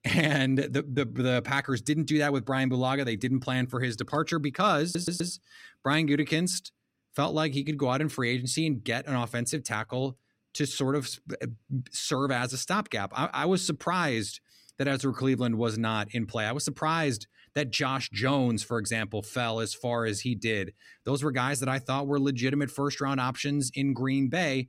And the the, the Packers didn't do that with Brian Bulaga. They didn't plan for his departure because Brian Gutekunst. Felt like he could go out in free agency and get an offensive tackle to sort of serve as a stopgap. I, I was surprised that Ezra Cleveland was not in play. I was surprised that Josh Jones, for example, fell as far as he did. Those were guys that I thought were legitimate first round options in Green Bay